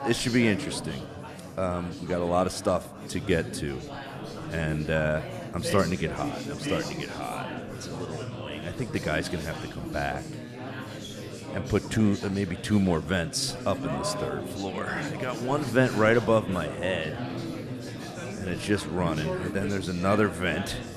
it should be interesting. Um, we got a lot of stuff to get to, and uh, I'm starting to get hot. I'm starting to get hot. It's a little annoying. I think the guy's gonna have to come back and put two, uh, maybe two more vents up in this third floor. I got one vent right above my head, and it's just running. And then there's another vent